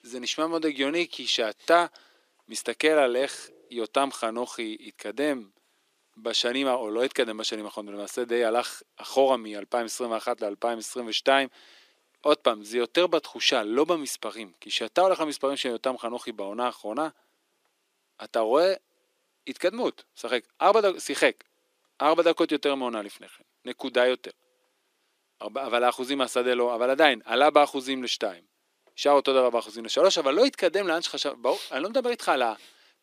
זה נשמע מאוד הגיוני, כי שאתה מסתכל על איך יותם חנוכי התקדם, בשנים, או לא התקדם בשנים האחרונות, ולמעשה די הלך אחורה מ-2021 ל-2022. עוד פעם, זה יותר בתחושה, לא במספרים. כי כשאתה הולך למספרים של יותם חנוכי בעונה האחרונה, אתה רואה התקדמות. שחק, ארבע שיחק, ארבע דקות יותר מעונה לפני כן. נקודה יותר. 4, אבל האחוזים מהשדה לא, אבל עדיין, עלה באחוזים לשתיים. 2 נשאר אותו דבר באחוזים לשלוש, אבל לא התקדם לאן שחשב. ברור, אני לא מדבר איתך על ה...